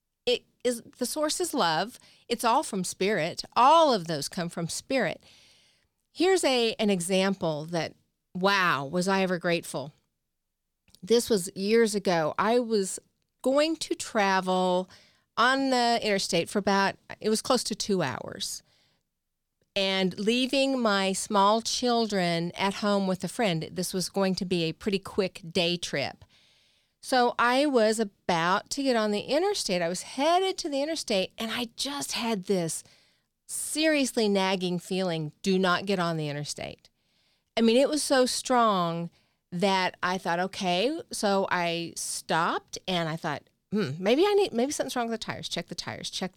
It is the source is love. It's all from spirit. All of those come from spirit. Here's a an example that wow, was I ever grateful. This was years ago. I was going to travel on the interstate for about it was close to 2 hours and leaving my small children at home with a friend this was going to be a pretty quick day trip so i was about to get on the interstate i was headed to the interstate and i just had this seriously nagging feeling do not get on the interstate i mean it was so strong that i thought okay so i stopped and i thought hmm maybe i need maybe something's wrong with the tires check the tires check